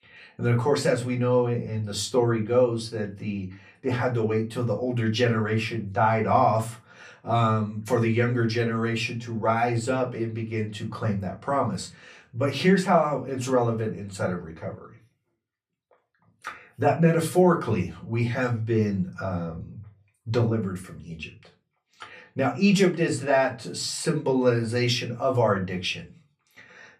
And then of course, as we know in the story goes that the, they had to wait till the older generation died off um, for the younger generation to rise up and begin to claim that promise. But here's how it's relevant inside of recovery. That metaphorically, we have been um, delivered from Egypt. Now, Egypt is that symbolization of our addiction.